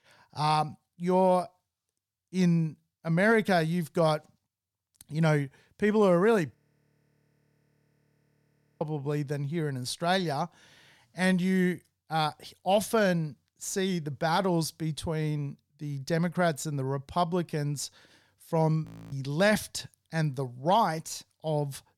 Um, You're in America, you've got, you know, people who are really passionate probably than here in Australia. And you uh, often see the battles between the Democrats and the Republicans from left and the right of